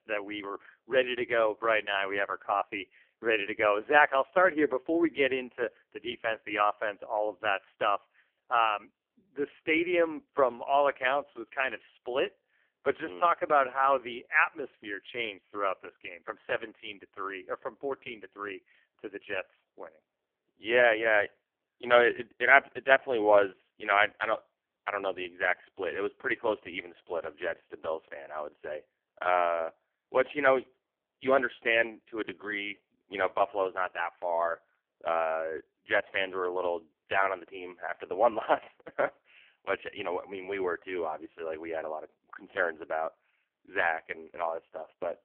that we were ready to go right now we have our coffee ready to go zach i'll start here before we get into the defense the offense all of that stuff um, the stadium from all accounts was kind of split but just talk about how the atmosphere changed throughout this game from seventeen to three, or from fourteen to three, to the Jets winning. Yeah, yeah, you know it. It, it definitely was. You know, I I don't I don't know the exact split. It was pretty close to even split of Jets to Bills fan. I would say, uh, which you know you understand to a degree. You know, Buffalo not that far. Uh, Jets fans were a little down on the team after the one loss. Which you know, I mean, we were too. Obviously, like we had a lot of concerns about Zach and, and all this stuff. But